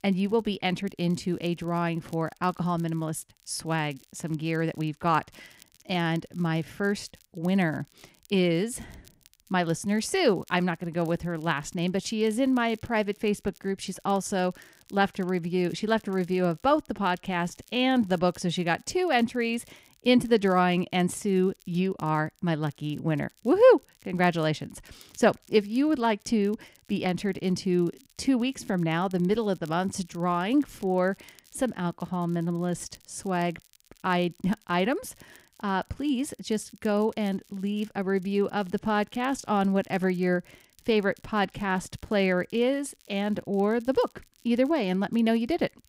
and you will be entered into a drawing for alcohol minimalist swag, some gear that we've got. And my first winner is. My listener, Sue. I'm not going to go with her last name, but she is in my private Facebook group. She's also left a review. She left a review of both the podcast and the book. So she got two entries into the drawing. And Sue, you are my lucky winner. Woohoo! Congratulations. So if you would like to be entered into two weeks from now, the middle of the month's drawing for some alcohol minimalist swag I- items, uh, please just go and leave a review of the podcast on whatever your favorite podcast player is and or the book either way and let me know you did it